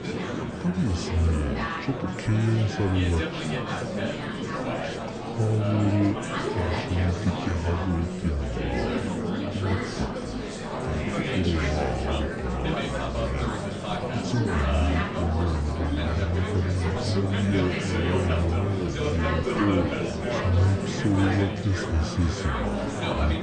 やっぱりですね、ちょっと敬遠されがち。聞くハードル、心理的ハードルっていうのが高くなってくるっていうところがあるかなと思い、いつも20分くらいの番組の中でいきなり長いものを入れるとそのエピソードだけ再生数が減る